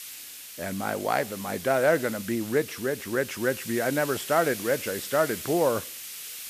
And my wife and my daughter, they're gonna be rich, rich, rich, rich. I never started rich, I started poor,